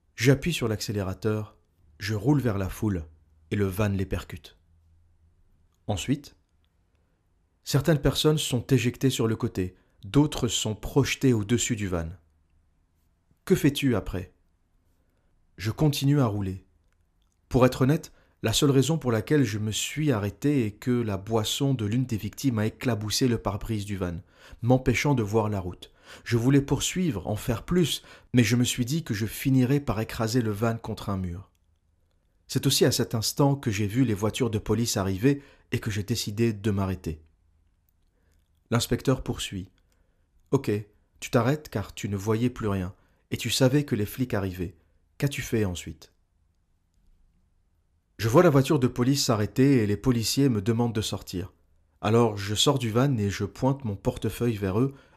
J'appuie sur l'accélérateur, je roule vers la foule et le van les percute. Ensuite Certaines personnes sont éjectées sur le côté, d'autres sont projetées au-dessus du van. Que fais-tu après Je continue à rouler. Pour être honnête, la seule raison pour laquelle je me suis arrêté est que la boisson de l'une des victimes a éclaboussé le pare-brise du van, m'empêchant de voir la route. Je voulais poursuivre, en faire plus, mais je me suis dit que je finirais par écraser le van contre un mur. C'est aussi à cet instant que j'ai vu les voitures de police arriver et que j'ai décidé de m'arrêter. L'inspecteur poursuit. Ok, tu t'arrêtes car tu ne voyais plus rien, et tu savais que les flics arrivaient. Qu'as tu fait ensuite? Je vois la voiture de police s'arrêter et les policiers me demandent de sortir. Alors je sors du van et je pointe mon portefeuille vers eux